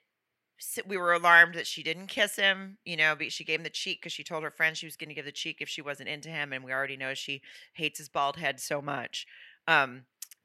we were alarmed that she didn't kiss him, you know. But she gave him the cheek because she told her friend she was going to give the cheek if she wasn't into him. And we already know she hates his bald head so much. Um,